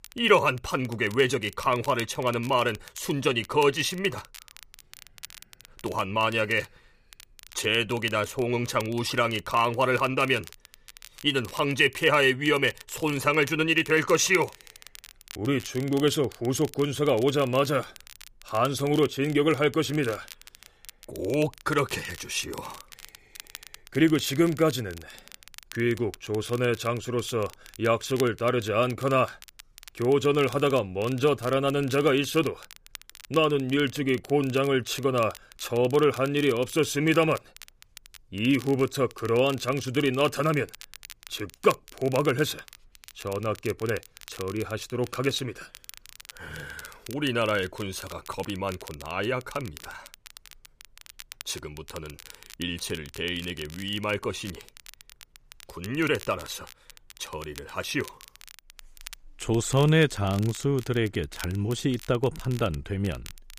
이러한 판국의 외적이 강화를 청하는 말은 순전히 거짓입니다. 또한 만약에 제독이나 송응창 우시랑이 강화를 한다면 이는 황제 폐하의 위험에 손상을 주는 일이 될 것이오. 우리 중국에서 후속 군사가 오자마자 한성으로 진격을 할 것입니다. 꼭 그렇게 해주시오. 그리고 지금까지는 귀국 조선의 장수로서 약속을 따르지 않거나 교전을 하다가 먼저 달아나는 자가 있어도 나는 일찍이 곤장을 치거나 처벌을 한 일이 없었습니다만 이후부터 그러한 장수들이 나타나면. 즉각 포박을 해서 전학께 보내 처리하시도록 하겠습니다. 우리나라의 군사가 겁이 많고 나약합니다. 지금부터는 일체를 대인에게 위임할 것이니 군율에 따라서 처리를 하시오. 조선의 장수들에게 잘못이 있다고 판단되면